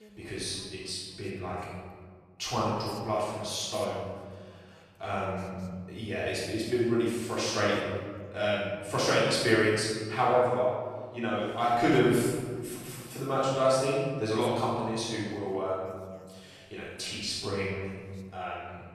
because it's been like trying to draw blood from a stone. Um, yeah, it's, it's been really frustrating, um, frustrating experience. However, you know, I could have, f- f- for the merchandise thing, there's a lot of companies who will, um, you know, Teespring, um,